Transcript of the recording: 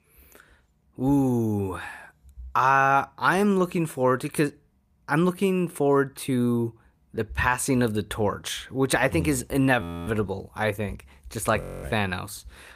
ooh uh, i am looking forward to because i'm looking forward to the passing of the torch which i think mm. is inevitable i think just like right. thanos